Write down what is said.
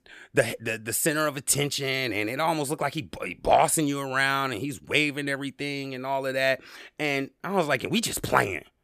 the the, the center of attention, and it almost looked like he, he' bossing you around, and he's waving everything and all of that." And I was like, "And we just playing?"